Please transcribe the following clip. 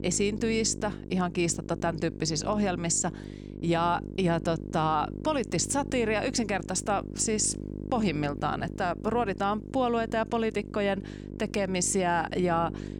esiintyjistä ihan kiistatta tämän tyyppisissä ohjelmissa ja, ja tota, poliittista satiiria yksinkertaista siis pohjimmiltaan, että ruoditaan puolueita ja poliitikkojen tekemisiä ja,